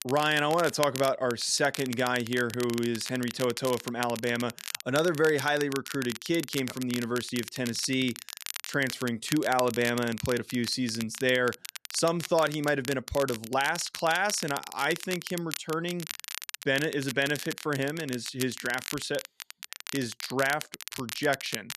Ryan, I want to talk about our second guy here, who is Henry Toa Toa from Alabama. Another very highly recruited kid came from the University of Tennessee, transferring to Alabama and played a few seasons there. Some thought he might have been a part of last class, and I, I think him returning Bene- is a benefit for him and his his draft perce- his draft projection.